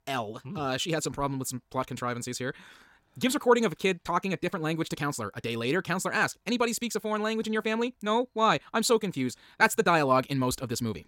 L. Uh, she had some problem with some plot contrivances here. Gives recording of a kid talking a different language to counselor. A day later, counselor asks, "Anybody speaks a foreign language in your family?" "No." "Why?" "I'm so confused." That's the dialogue in most of this movie.